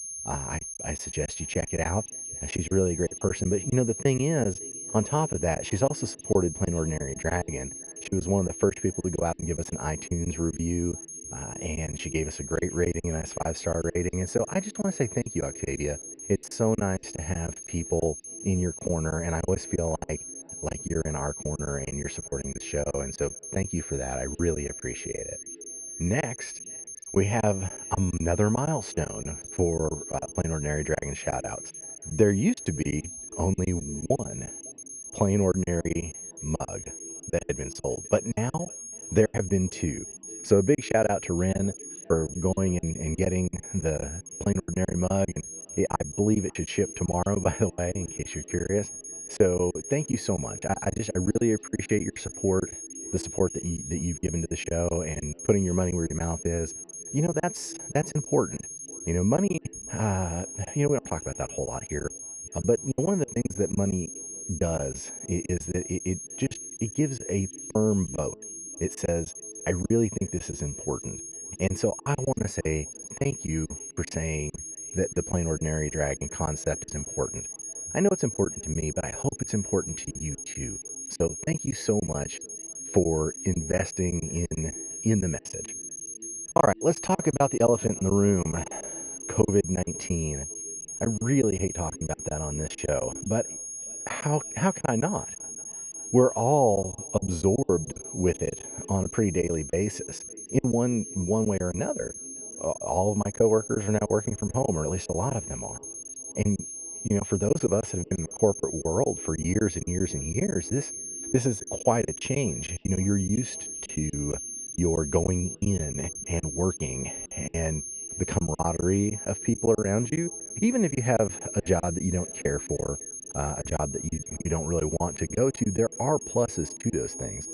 Uh, I I suggest you check it out. Uh, she's really a great person, but you know the thing is, on top of that, she's also supported Plain Ordinary Dragon. She was one of the first people to go out and give us an iTunes review, uh, and she gave us a great rating, a nice five star rating. And so I just want to say thank you, Octavia. It's so nice to have people in your corner, and I always feel like like you're in our corner and you're supporting the show. And so thank you for that. I really appreciate it. Next, we have another milestone for uh, Plain Ordinary Dragon shoutouts. There used to be only one Plain Ordinary mug that had been sold but now there have been two so a big shout out to ren for going and, and getting the plain ordinary mug and i believe it should ship tomorrow by the way in case you're curious so thank you so much i, I just i really appreciate your support the support that, you, that you've given to the show and putting your money where your mouth is you know that's that's important you know money uh you know we don't talk about that a whole lot here uh, but you know one of the things that money does is that it, it just it gives a firm vote it says i really think this is important and so i want to say thank you for saying that the plain ordinary dragon concept is important i know it's important to me but i hope it's important to you too so thank you so much for investing in in the message all right let's talk about the elephant in the room covid-19 i really hate talking about that on this show but how How can I not? We're all absorbed with it on a pretty daily basis in one one way or another. All of my coworkers are now working from home or at least a lot of them are. And you know for those of us that have been in the corporate world for years and years and years this this is quite a change. You know, you're used to your going in and working and the camaraderie of people around you, even if you have a job that you don't care for. Uh, a job that you you don't really want to go to there are pluses to those things